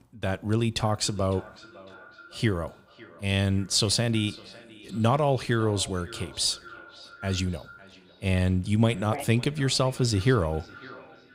that really talks about hero. And so, Sandy, not all heroes wear capes, as you know. And you might not right. think of yourself as a hero,